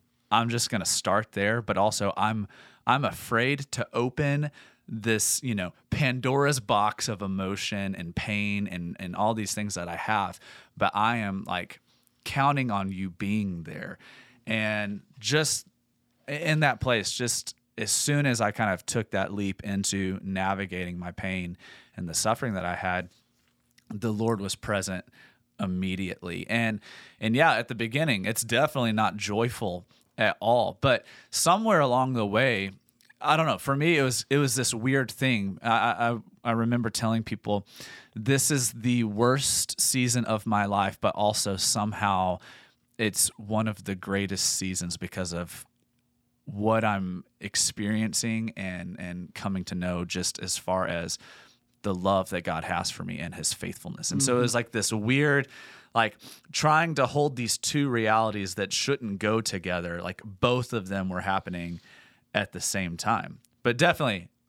i'm just gonna start there but also i'm i'm afraid to open this you know pandora's box of emotion and pain and and all these things that i have but i am like counting on you being there and just in that place just as soon as I kind of took that leap into navigating my pain and the suffering that I had, the Lord was present immediately. And and yeah, at the beginning, it's definitely not joyful at all. But somewhere along the way, I don't know. For me, it was it was this weird thing. I I, I remember telling people, "This is the worst season of my life," but also somehow it's one of the greatest seasons because of what i'm experiencing and and coming to know just as far as the love that god has for me and his faithfulness. and mm-hmm. so it was like this weird like trying to hold these two realities that shouldn't go together like both of them were happening at the same time. but definitely